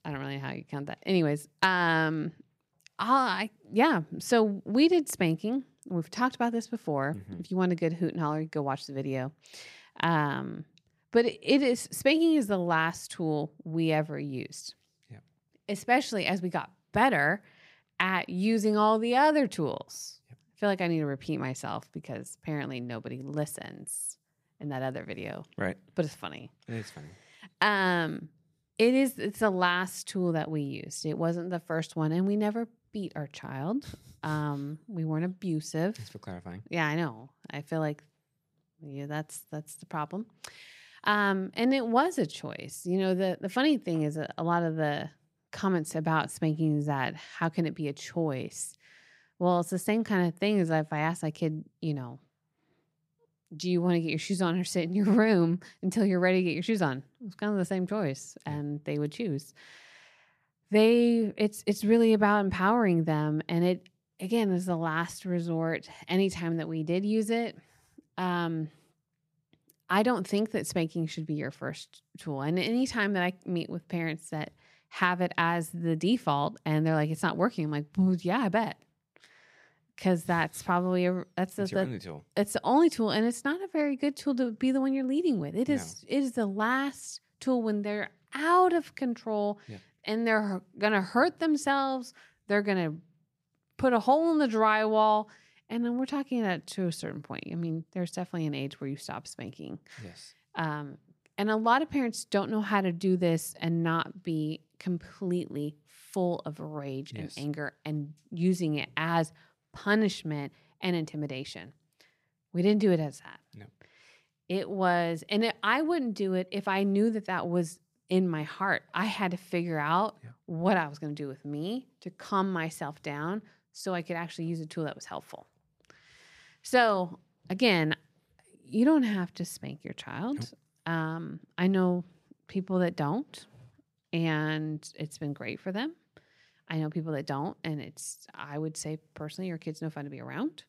I don't really know how you count that. Anyways, um, I yeah, so we did spanking. We've talked about this before. Mm-hmm. If you want a good hoot and holler, go watch the video. Um, but it, it is, spanking is the last tool we ever used, yep. especially as we got better at using all the other tools. Yep. I feel like I need to repeat myself because apparently nobody listens in that other video. Right. But it's funny. It is funny. Um, it is, it's the last tool that we used. It wasn't the first one, and we never. Beat our child. Um, we weren't abusive. Just for clarifying. Yeah, I know. I feel like yeah, that's that's the problem. Um, and it was a choice. You know, the the funny thing is, a lot of the comments about spanking is that how can it be a choice? Well, it's the same kind of thing as if I asked a kid, you know, do you want to get your shoes on or sit in your room until you're ready to get your shoes on? It's kind of the same choice, and they would choose they it's it's really about empowering them and it again is the last resort anytime that we did use it um i don't think that spanking should be your first tool and anytime that i meet with parents that have it as the default and they're like it's not working i'm like well, yeah i bet because that's probably a that's it's a, the only tool it's the only tool and it's not a very good tool to be the one you're leading with it no. is it is the last tool when they're out of control yeah. And they're going to hurt themselves. They're going to put a hole in the drywall, and then we're talking that to a certain point. I mean, there's definitely an age where you stop spanking. Yes. Um, and a lot of parents don't know how to do this and not be completely full of rage yes. and anger and using it as punishment and intimidation. We didn't do it as that. No. It was, and it, I wouldn't do it if I knew that that was. In my heart, I had to figure out yeah. what I was going to do with me to calm myself down, so I could actually use a tool that was helpful. So again, you don't have to spank your child. No. Um, I know people that don't, and it's been great for them. I know people that don't, and it's—I would say personally, your kids no fun to be around.